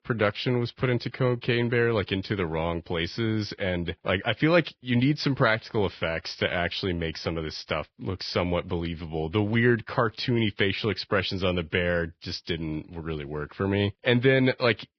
production was put into Cocaine Bear, like into the wrong places. And like I feel like you need some practical effects to actually make some of this stuff look somewhat believable. The weird cartoony facial expressions on the bear just didn't really work for me. And then like